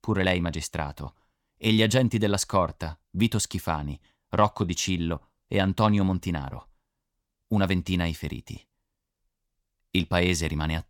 pure lei magistrato, e gli agenti della scorta, Vito Schifani, Rocco di Cillo e Antonio Montinaro. Una ventina i feriti. Il paese rimane